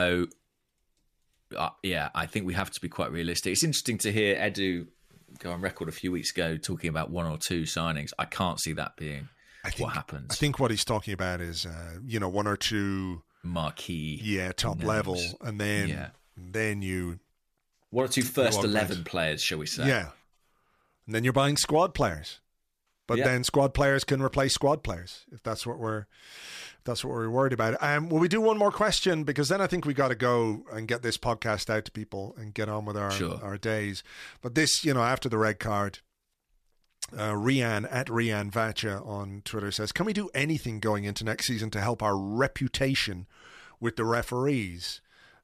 Uh, yeah, I think we have to be quite realistic. It's interesting to hear Edu go on record a few weeks ago talking about one or two signings. I can't see that being think, what happens. I think what he's talking about is, uh, you know, one or two marquee yeah, top names. level and then yeah. and then you one or two first 11 buying. players, shall we say. Yeah. And then you're buying squad players. But yeah. then squad players can replace squad players if that's what we're, if that's what we're worried about. Um, will we do one more question? Because then I think we've got to go and get this podcast out to people and get on with our sure. our days. But this, you know, after the red card, uh, Rian at Rian Vacha on Twitter says Can we do anything going into next season to help our reputation with the referees?